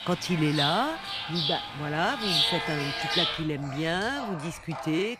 Quand il est là, vous dites ben bah, voilà, vous lui faites un petit plat qu'il aime bien, vous discutez,